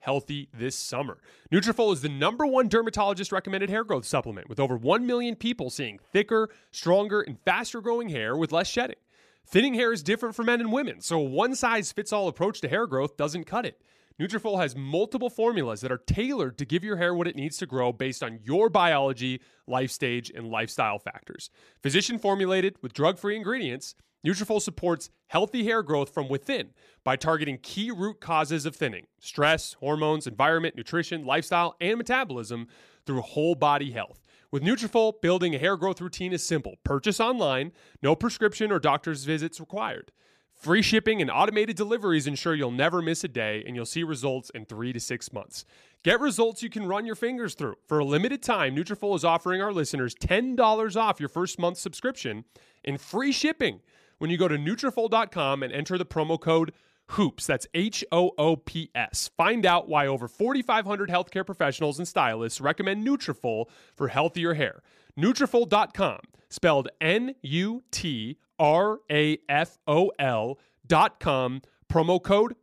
healthy this summer. Nutrafol is the number one dermatologist-recommended hair growth supplement, with over one million people seeing thicker, stronger, and faster-growing hair with less shedding. Thinning hair is different for men and women, so a one-size-fits-all approach to hair growth doesn't cut it. Nutrifol has multiple formulas that are tailored to give your hair what it needs to grow based on your biology, life stage, and lifestyle factors. Physician formulated with drug free ingredients, Nutrifol supports healthy hair growth from within by targeting key root causes of thinning stress, hormones, environment, nutrition, lifestyle, and metabolism through whole body health. With Nutrifol, building a hair growth routine is simple purchase online, no prescription or doctor's visits required. Free shipping and automated deliveries ensure you'll never miss a day and you'll see results in 3 to 6 months. Get results you can run your fingers through. For a limited time, Nutrifull is offering our listeners $10 off your first month subscription and free shipping. When you go to nutrifull.com and enter the promo code Hoops, that's H O O P S. Find out why over 4,500 healthcare professionals and stylists recommend Nutrafol for healthier hair. com, spelled N U T R A F O L, dot com, promo code